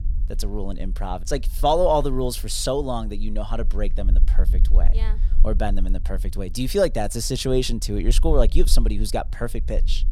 that's a rule in improv. It's like follow all the rules for so long that you know how to break them in the perfect way yeah. or bend them in the perfect way. Do you feel like that's a situation too at your school where like you have somebody who's got perfect pitch,